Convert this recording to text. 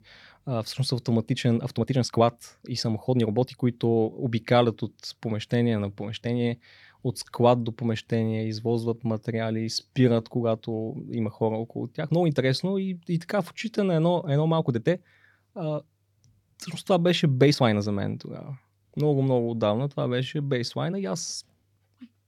uh, всъщност автоматичен, автоматичен, склад и самоходни роботи, които обикалят от помещение на помещение, от склад до помещение, извозват материали, спират, когато има хора около тях. Много интересно и, и така в очите на едно, едно малко дете, uh, всъщност това беше бейслайна за мен тогава много, много отдавна. Това беше бейслайна и аз